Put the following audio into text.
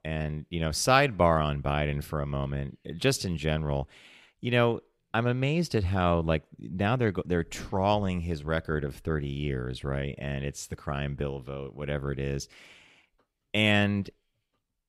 And you know, sidebar on Biden for a moment. Just in general, you know, I'm amazed at how like now they're go- they're trawling his record of 30 years, right? And it's the crime bill vote, whatever it is, and.